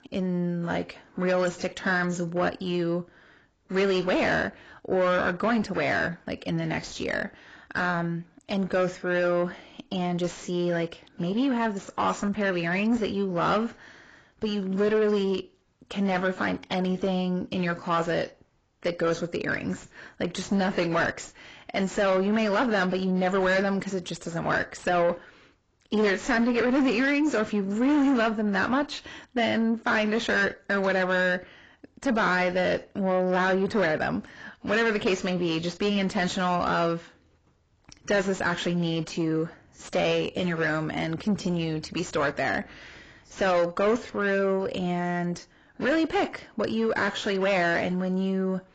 in like realistic terms what you really wear or are going to wear like in the next year um and go through and just see like maybe you have this awesome pair of earrings that you love but you literally can never find anything in your closet that goes with the earrings like just nothing works and so you may love them but you never wear them because it just doesn't work so either it's time to get rid of the earrings or if you really love them that much then find a shirt or whatever to buy that will allow you to wear them whatever the case may be just being intentional of Does this actually need to stay in your room and continue to be stored there? So go through and really pick what you actually wear. And when you